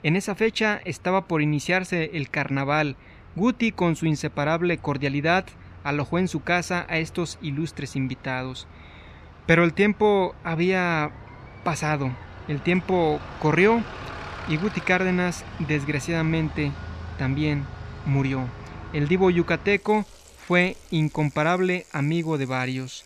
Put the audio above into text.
En esa fecha estaba por iniciarse el carnaval. Guti, con su inseparable cordialidad, alojó en su casa a estos ilustres invitados. Pero el tiempo había pasado. El tiempo. corrió, y Guti Cárdenas, desgraciadamente, también murió. El divo yucateco fue incomparable amigo de varios.